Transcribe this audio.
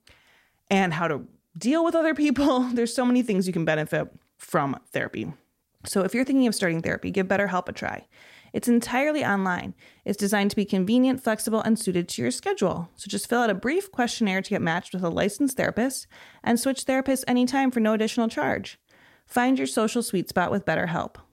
and how to deal with other people. There's so many things you can benefit from therapy. So, if you're thinking of starting therapy, give BetterHelp a try. It's entirely online. It's designed to be convenient, flexible, and suited to your schedule. So just fill out a brief questionnaire to get matched with a licensed therapist and switch therapists anytime for no additional charge. Find your social sweet spot with BetterHelp.